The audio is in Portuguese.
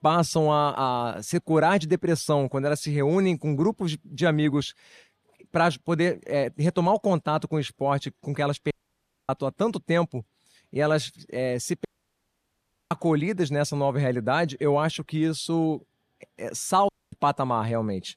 passam a, a se curar de depressão quando elas se reúnem com grupos de amigos para poder é, retomar o contato com o esporte com que elas perderam contato há tanto tempo e elas é, se percebem acolhidas nessa nova realidade, eu acho que isso é, salta de patamar realmente.